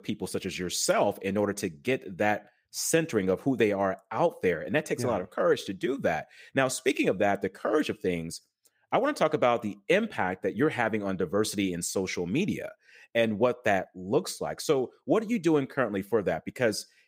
people such as yourself in order to get that centering of who they are out there. And that takes yeah. a lot of courage to do that. Now, speaking of that, the courage of things, I want to talk about the impact that you're having on diversity in social media and what that looks like. So, what are you doing currently for that? Because